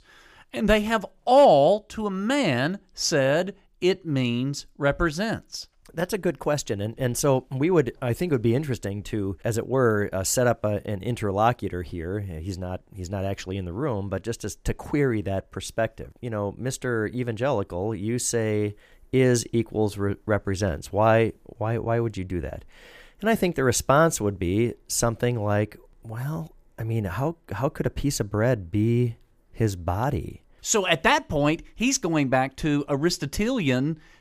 and they have all to a man said it means represents that's a good question and and so we would i think it would be interesting to as it were uh, set up a, an interlocutor here he's not he's not actually in the room but just to to query that perspective you know mr evangelical you say is equals re- represents why why why would you do that and i think the response would be something like well i mean how how could a piece of bread be his body. So at that point, he's going back to Aristotelian